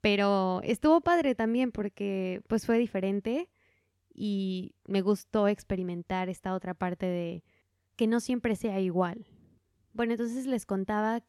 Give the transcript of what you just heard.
Pero estuvo padre también porque pues fue diferente y me gustó experimentar esta otra parte de que no siempre sea igual. Bueno, entonces les contaba